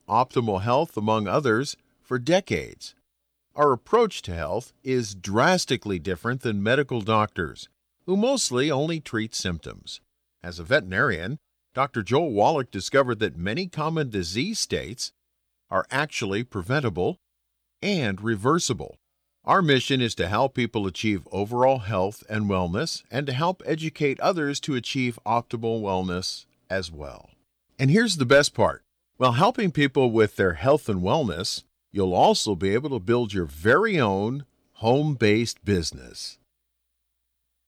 optimal health among others for decades. Our approach to health is drastically different than medical doctors, who mostly only treat symptoms. As a veterinarian, Dr. Joel Wallach discovered that many common disease states are actually preventable and reversible our mission is to help people achieve overall health and wellness and to help educate others to achieve optimal wellness as well and here's the best part while helping people with their health and wellness you'll also be able to build your very own home-based business